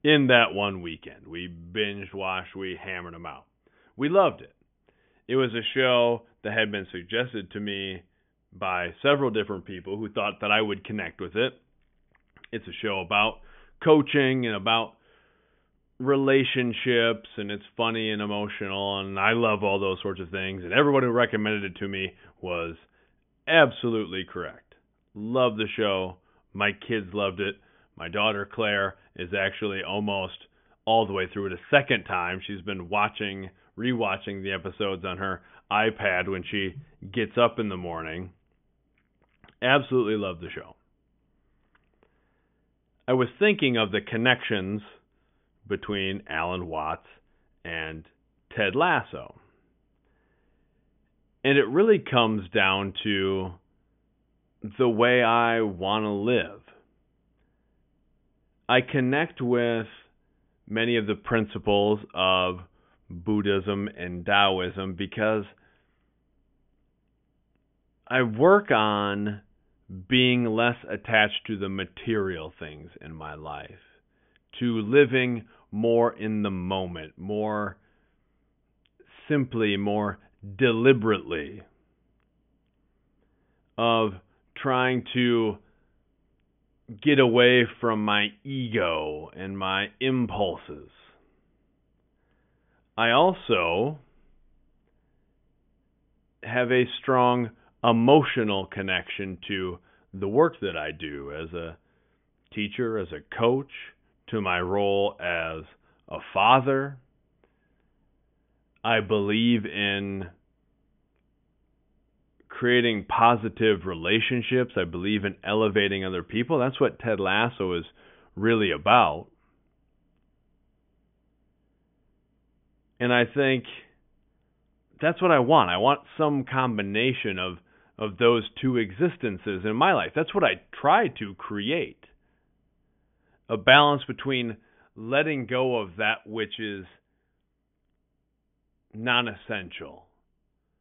in that one weekend. We binge washed, we hammered them out. We loved it. It was a show that had been suggested to me by several different people who thought that I would connect with it. It's a show about coaching and about relationships, and it's funny and emotional. And I love all those sorts of things. And everyone who recommended it to me was absolutely correct. Love the show. My kids loved it. My daughter Claire is actually almost all the way through it a second time. She's been watching, rewatching the episodes on her iPad when she gets up in the morning. Absolutely loved the show. I was thinking of the connections between Alan Watts and Ted Lasso. And it really comes down to the way i want to live i connect with many of the principles of buddhism and taoism because i work on being less attached to the material things in my life to living more in the moment more simply more deliberately of Trying to get away from my ego and my impulses. I also have a strong emotional connection to the work that I do as a teacher, as a coach, to my role as a father. I believe in. Creating positive relationships. I believe in elevating other people. That's what Ted Lasso is really about. And I think that's what I want. I want some combination of, of those two existences in my life. That's what I try to create a balance between letting go of that which is non essential